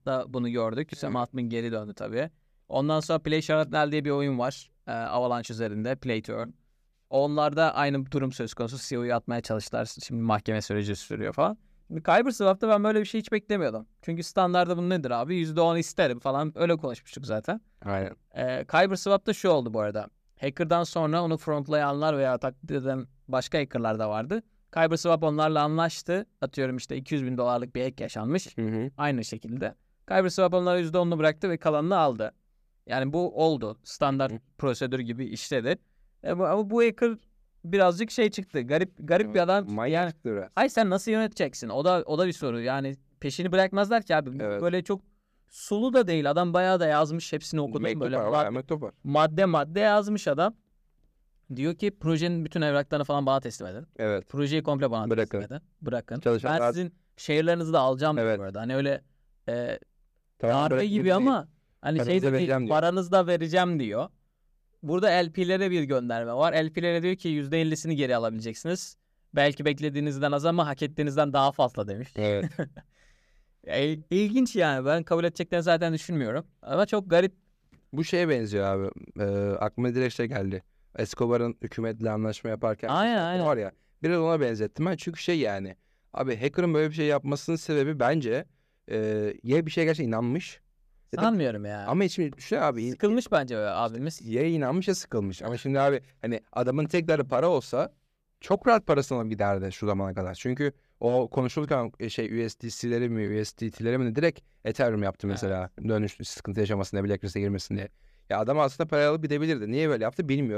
da bunu gördük. Evet. Sam Altman geri döndü tabii. Ondan sonra Play Charlotte'ler diye bir oyun var. Ee, Avalanche üzerinde. Play to earn. Onlar da aynı durum söz konusu. CEO'yu atmaya çalıştılar. Şimdi mahkeme süreci sürüyor falan. KyberSwap'ta ben böyle bir şey hiç beklemiyordum. Çünkü standartta bu nedir abi? %10 isterim falan öyle konuşmuştuk zaten. Aynen. E, KyberSwap'ta şu oldu bu arada. Hacker'dan sonra onu frontlayanlar veya taklit eden başka hackerlar da vardı. KyberSwap onlarla anlaştı. Atıyorum işte 200 bin dolarlık bir hack yaşanmış. Hı-hı. Aynı şekilde. KyberSwap onlara %10'unu bıraktı ve kalanını aldı. Yani bu oldu. Standart prosedür gibi işledi. E, ama bu hacker... Birazcık şey çıktı. Garip garip evet. bir adam Mayık yani. Ay sen nasıl yöneteceksin? O da o da bir soru. Yani peşini bırakmazlar ki abi. Evet. Böyle çok sulu da değil. Adam bayağı da yazmış hepsini okudum böyle. Var, madde ya. madde, madde yazmış adam. Diyor ki projenin bütün evraklarını falan bana teslim edin. Evet. Projeyi komple bana Bırakın. teslim edin. Bırakın. Çalışan ben sizin ad... Şehirlerinizi de alacağım evet. orada. Hani öyle eee tamam, gibi ama diyeyim. hani şey de da vereceğim diyor. Burada LP'lere bir gönderme var. LP'lere diyor ki %50'sini geri alabileceksiniz. Belki beklediğinizden az ama hak ettiğinizden daha fazla demiş. Evet. İlginç yani ben kabul edeceklerini zaten düşünmüyorum. Ama çok garip. Bu şeye benziyor abi. E, aklıma direkt şey geldi. Escobar'ın hükümetle anlaşma yaparken. Var ya biraz ona benzettim ben. Çünkü şey yani. Abi hacker'ın böyle bir şey yapmasının sebebi bence... E, y bir şey gerçekten inanmış... Dedim. ya. Ama hiç bir şey abi. Sıkılmış e, bence abi, abimiz. Ya inanmış ya sıkılmış. Ama şimdi abi hani adamın tek darı para olsa çok rahat parasına giderdi şu zamana kadar. Çünkü o konuşulurken şey USDT'lere mi USDT'leri mi direkt Ethereum yaptı mesela. Evet. Dönüş sıkıntı yaşamasın ne bilekirse girmesin diye. Ya adam aslında para alıp gidebilirdi. Niye böyle yaptı